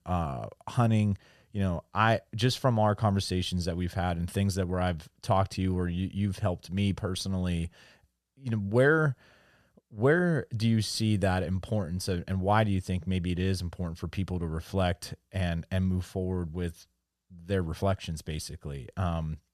uh, hunting you know i just from our conversations that we've had and things that where i've talked to you or you, you've helped me personally you know where where do you see that importance of, and why do you think maybe it is important for people to reflect and and move forward with their reflections basically um